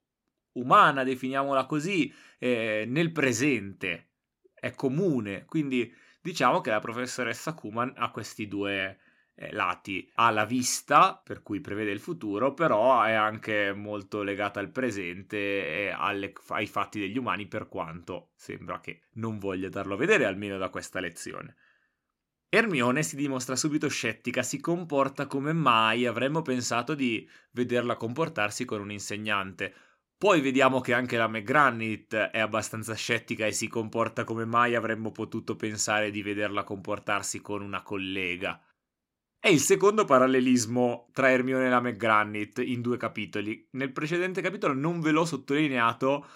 umana, definiamola così, eh, nel presente. È comune, quindi diciamo che la professoressa Kuman ha questi due eh, lati. Ha la vista per cui prevede il futuro, però è anche molto legata al presente e alle, ai fatti degli umani, per quanto sembra che non voglia darlo vedere, almeno da questa lezione. Ermione si dimostra subito scettica, si comporta come mai avremmo pensato di vederla comportarsi con un insegnante. Poi vediamo che anche la McGrannit è abbastanza scettica e si comporta come mai avremmo potuto pensare di vederla comportarsi con una collega. È il secondo parallelismo tra Hermione e la McGrannit in due capitoli. Nel precedente capitolo non ve l'ho sottolineato,